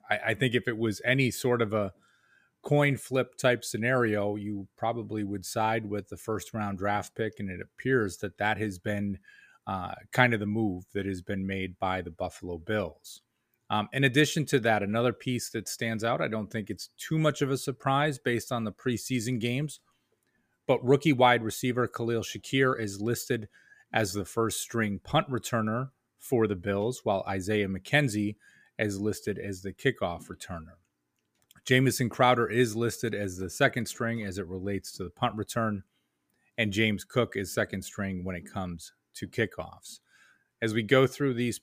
I, I think if it was any sort of a coin flip type scenario, you probably would side with the first round draft pick. And it appears that that has been uh, kind of the move that has been made by the Buffalo Bills. Um, in addition to that, another piece that stands out, I don't think it's too much of a surprise based on the preseason games, but rookie wide receiver Khalil Shakir is listed as the first string punt returner for the Bills, while Isaiah McKenzie is listed as the kickoff returner. Jameson Crowder is listed as the second string as it relates to the punt return, and James Cook is second string when it comes to kickoffs as we go through these